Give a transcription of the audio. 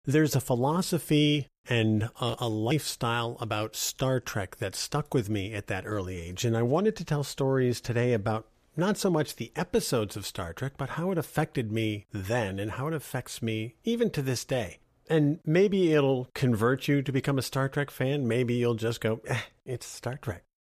there's a philosophy and a, a lifestyle about star trek that stuck with me at that early age and i wanted to tell stories today about not so much the episodes of star trek but how it affected me then and how it affects me even to this day and maybe it'll convert you to become a star trek fan maybe you'll just go eh, it's star trek